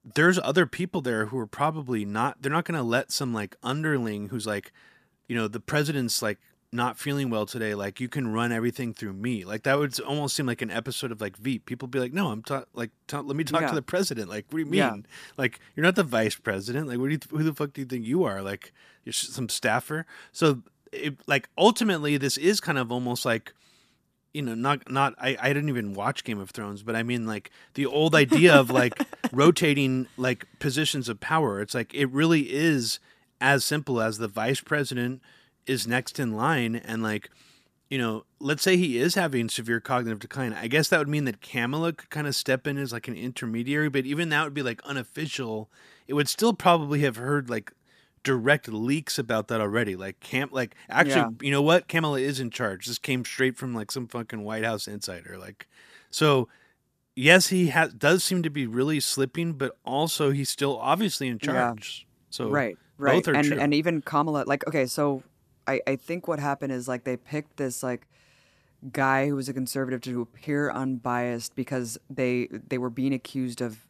there's other people there who are probably not they're not going to let some like Underling who's like you know the president's like not feeling well today. Like you can run everything through me. Like that would almost seem like an episode of like Veep. People would be like, no, I'm ta- like ta- let me talk yeah. to the president. Like what do you mean? Yeah. Like you're not the vice president. Like what do you th- who the fuck do you think you are? Like you're sh- some staffer. So it, like ultimately, this is kind of almost like you know not not I, I didn't even watch Game of Thrones, but I mean like the old idea of like rotating like positions of power. It's like it really is as simple as the vice president is next in line and like you know let's say he is having severe cognitive decline i guess that would mean that Kamala could kind of step in as like an intermediary but even that would be like unofficial it would still probably have heard like direct leaks about that already like camp like actually yeah. you know what Kamala is in charge this came straight from like some fucking white house insider like so yes he has does seem to be really slipping but also he's still obviously in charge yeah. So right, right both are and, and even Kamala like okay, so I, I think what happened is like they picked this like guy who was a conservative to appear unbiased because they they were being accused of